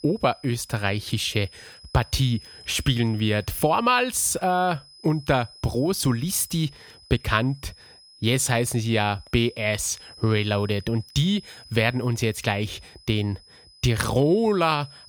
oberösterreichische Partie spielen wird. Vormals äh, unter Pro Solisti bekannt. Jetzt yes, heißen sie ja BS Reloaded. Und die werden uns jetzt gleich den Tiroler